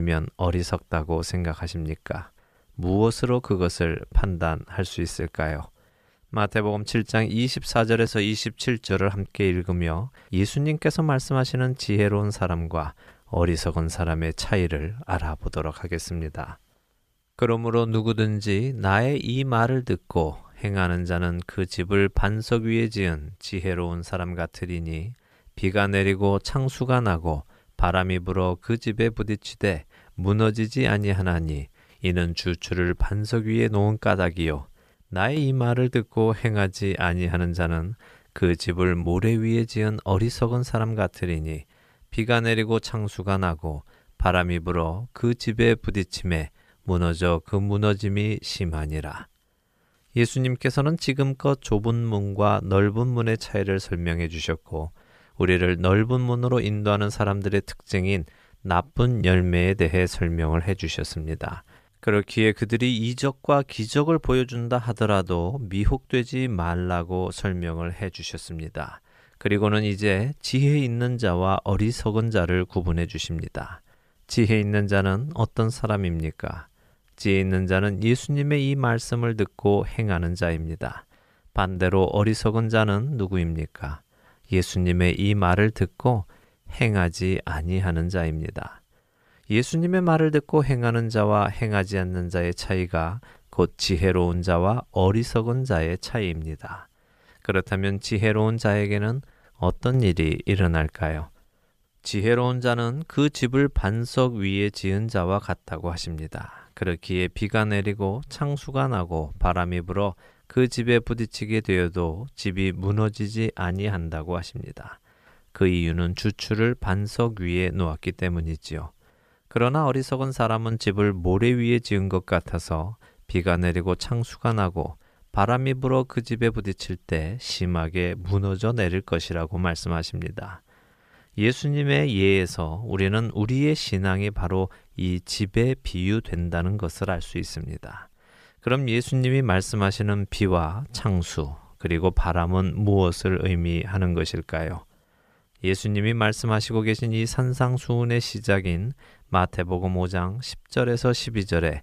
어리석다고 생각하십니까? 무엇으로 그것을 판단할 수 있을까요? 마태복음 7장 24절에서 27절을 함께 읽으며 예수님께서 말씀하시는 지혜로운 사람과 어리석은 사람의 차이를 알아보도록 하겠습니다. 그러므로 누구든지 나의 이 말을 듣고 행하는 자는 그 집을 반석 위에 지은 지혜로운 사람 같으리니 비가 내리고 창수가 나고 바람이 불어 그 집에 부딪히되 무너지지 아니하나니 이는 주추를 반석 위에 놓은 까닥이요. 나의 이 말을 듣고 행하지 아니하는 자는 그 집을 모래 위에 지은 어리석은 사람 같으리니 비가 내리고 창수가 나고 바람이 불어 그 집에 부딪히매 무너져 그 무너짐이 심하니라. 예수님께서는 지금껏 좁은 문과 넓은 문의 차이를 설명해 주셨고 우리를 넓은 문으로 인도하는 사람들의 특징인 나쁜 열매에 대해 설명을 해 주셨습니다. 그렇기에 그들이 이적과 기적을 보여준다 하더라도 미혹되지 말라고 설명을 해 주셨습니다. 그리고는 이제 지혜 있는 자와 어리석은 자를 구분해 주십니다. 지혜 있는 자는 어떤 사람입니까? 지혜 있는 자는 예수님의 이 말씀을 듣고 행하는 자입니다. 반대로 어리석은 자는 누구입니까? 예수님의 이 말을 듣고 행하지 아니하는 자입니다. 예수님의 말을 듣고 행하는 자와 행하지 않는 자의 차이가 곧 지혜로운 자와 어리석은 자의 차이입니다. 그렇다면 지혜로운 자에게는 어떤 일이 일어날까요? 지혜로운 자는 그 집을 반석 위에 지은 자와 같다고 하십니다. 그러기에 비가 내리고 창수가 나고 바람이 불어 그 집에 부딪히게 되어도 집이 무너지지 아니한다고 하십니다. 그 이유는 주출을 반석 위에 놓았기 때문이지요. 그러나 어리석은 사람은 집을 모래 위에 지은 것 같아서 비가 내리고 창수가 나고 바람이 불어 그 집에 부딪칠 때 심하게 무너져 내릴 것이라고 말씀하십니다. 예수님의 예에서 우리는 우리의 신앙이 바로 이 집에 비유된다는 것을 알수 있습니다. 그럼 예수님이 말씀하시는 비와 창수 그리고 바람은 무엇을 의미하는 것일까요? 예수님이 말씀하시고 계신 이 산상수훈의 시작인 마태복음 5장 10절에서 12절에